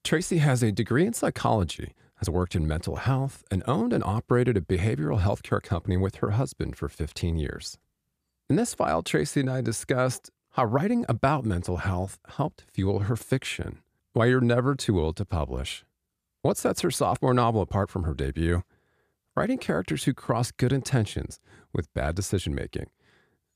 Tracy has a degree in psychology, has worked in mental health, and owned and operated a behavioral healthcare company with her husband for 15 years. In this file, Tracy and I discussed how writing about mental health helped fuel her fiction why you're never too old to publish. What sets her sophomore novel apart from her debut? Writing characters who cross good intentions with bad decision making.